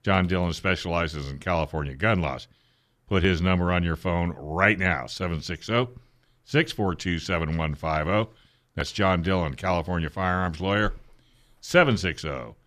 John Dillon specializes in California gun laws. Put his number on your phone right now, 760-642-7150. That's John Dillon, California firearms lawyer. 760 760-